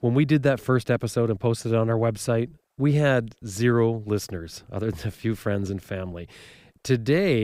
when we did that first episode and posted it on our website, we had zero listeners, other than a few friends and family. Today,